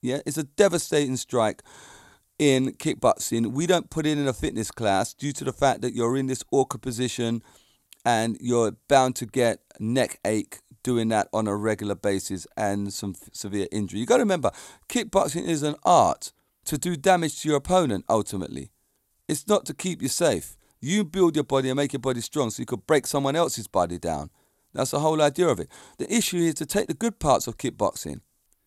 Yeah, it's a devastating strike in kickboxing. We don't put it in a fitness class due to the fact that you're in this awkward position. And you're bound to get neck ache doing that on a regular basis, and some f- severe injury. You have got to remember, kickboxing is an art to do damage to your opponent. Ultimately, it's not to keep you safe. You build your body and make your body strong so you could break someone else's body down. That's the whole idea of it. The issue is to take the good parts of kickboxing